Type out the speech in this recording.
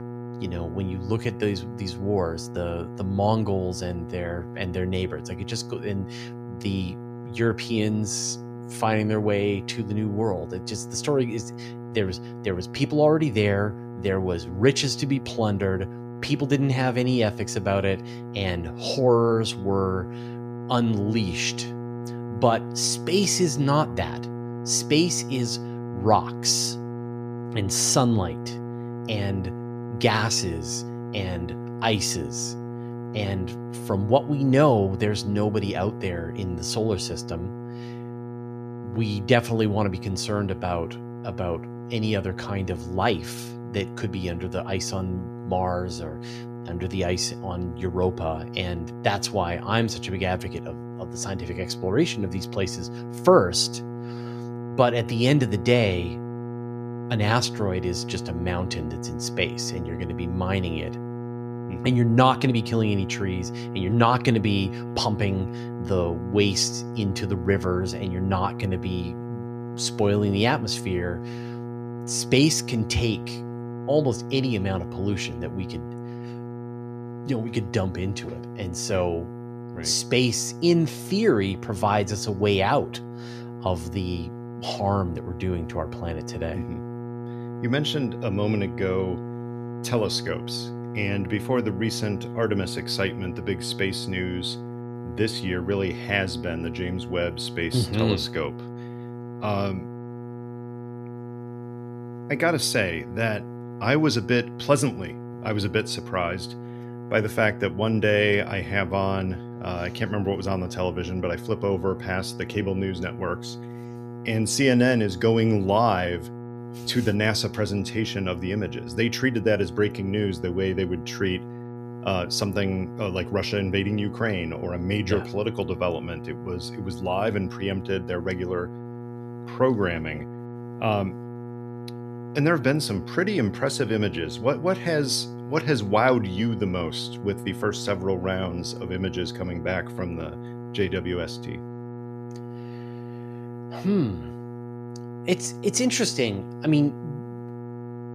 you know when you look at these these wars the the mongols and their and their neighbors like it just go in the europeans finding their way to the new world it just the story is there was there was people already there there was riches to be plundered people didn't have any ethics about it and horrors were unleashed but space is not that space is rocks and sunlight and gasses and ices and from what we know there's nobody out there in the solar system we definitely want to be concerned about about any other kind of life that could be under the ice on Mars or under the ice on Europa and that's why I'm such a big advocate of of the scientific exploration of these places first but at the end of the day an asteroid is just a mountain that's in space and you're going to be mining it mm-hmm. and you're not going to be killing any trees and you're not going to be pumping the waste into the rivers and you're not going to be spoiling the atmosphere space can take almost any amount of pollution that we could you know we could dump into it and so right. space in theory provides us a way out of the harm that we're doing to our planet today mm-hmm. you mentioned a moment ago telescopes and before the recent artemis excitement the big space news this year really has been the james webb space mm-hmm. telescope um I got to say that I was a bit pleasantly, I was a bit surprised by the fact that one day I have on, uh, I can't remember what was on the television, but I flip over past the cable news networks and CNN is going live to the NASA presentation of the images. They treated that as breaking news, the way they would treat uh, something uh, like Russia invading Ukraine or a major yeah. political development. It was, it was live and preempted their regular programming. Um, and there have been some pretty impressive images. What what has what has wowed you the most with the first several rounds of images coming back from the JWST? Hmm. It's it's interesting. I mean,